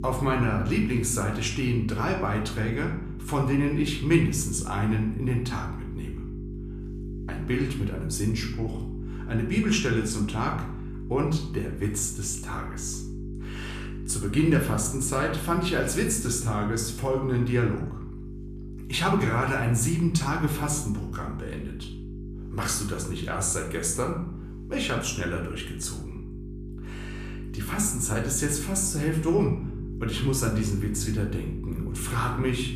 Auf meiner Lieblingsseite stehen drei Beiträge, von denen ich mindestens einen in den Tag mitnehme. Ein Bild mit einem Sinnspruch, eine Bibelstelle zum Tag und der Witz des Tages. Zu Beginn der Fastenzeit fand ich als Witz des Tages folgenden Dialog. Ich habe gerade ein sieben Tage Fastenprogramm beendet. Machst du das nicht erst seit gestern? Ich hab's schneller durchgezogen. Die Fastenzeit ist jetzt fast zur Hälfte rum, und ich muss an diesen Witz wieder denken und frage mich,